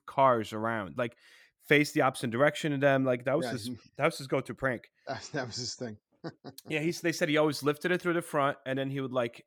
cars around, like face the opposite direction of them. Like that was yeah, his he, that was his go-to prank. That, that was his thing. yeah, he, they said he always lifted it through the front and then he would like